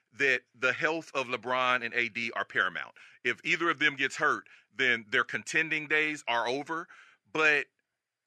that the health of LeBron and AD are paramount. If either of them gets hurt, then their contending days are over. But